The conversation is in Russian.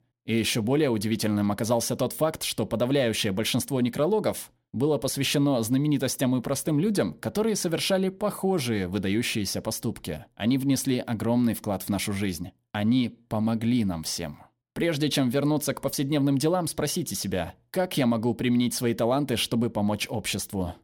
и еще более удивительным оказался тот факт, что подавляющее большинство некрологов было посвящено знаменитостям и простым людям, которые совершали похожие, выдающиеся поступки. Они внесли огромный вклад в нашу жизнь. Они помогли нам всем. Прежде чем вернуться к повседневным делам, спросите себя, как я могу применить свои таланты, чтобы помочь обществу?